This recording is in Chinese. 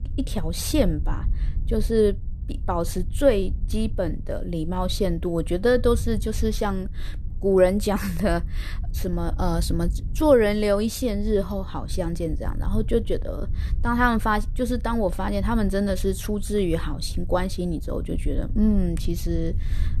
一条线吧，就是。保持最基本的礼貌限度，我觉得都是就是像古人讲的。什么呃什么做人留一线，日后好相见这样，然后就觉得当他们发，就是当我发现他们真的是出自于好心关心你之后，就觉得嗯，其实